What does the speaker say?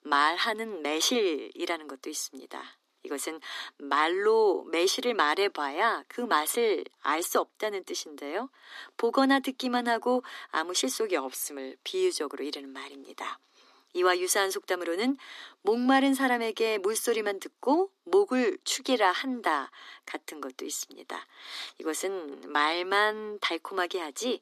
말하는 매실이라는 것도 있습니다. 이것은 말로 매실을 말해봐야 그 맛을 알수 없다는 뜻인데요 보거나 듣기만 하고 아무 실속이 없음을 비유적으로 이르는 말입니다 이와 유사한 속담으로는 목마른 사람에게 물소리만 듣고 목을 축이라 한다 같은 것도 있습니다 이것은 말만 달콤하게 하지